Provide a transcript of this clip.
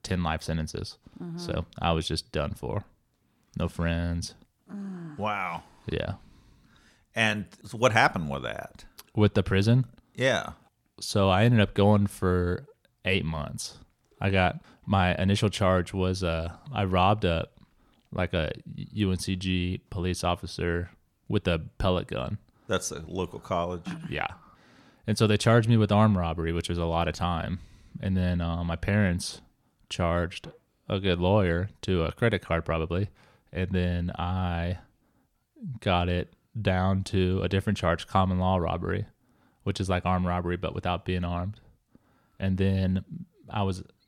10 life sentences. Mm-hmm. So, I was just done for. No friends. Mm. Wow. Yeah. And so what happened with that? With the prison? Yeah. So, I ended up going for 8 months. I got my initial charge was uh, I robbed up a, like a UNCG police officer with a pellet gun. That's a local college. Yeah. And so they charged me with armed robbery, which was a lot of time. And then uh, my parents charged a good lawyer to a credit card, probably. And then I got it down to a different charge common law robbery, which is like armed robbery, but without being armed. And then I was